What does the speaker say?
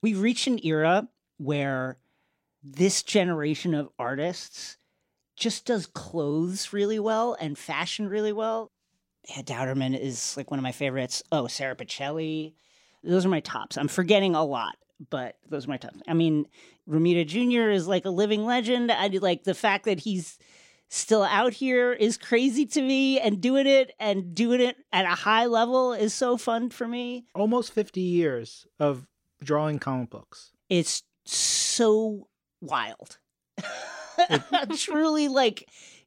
we've reached an era where this generation of artists just does clothes really well and fashion really well. Yeah, Dowderman is like one of my favorites. Oh, Sarah Pacelli. Those are my tops. I'm forgetting a lot, but those are my tops. I mean, Romita Jr. is like a living legend. I do like the fact that he's still out here is crazy to me and doing it and doing it at a high level is so fun for me almost 50 years of drawing comic books it's so wild truly really, like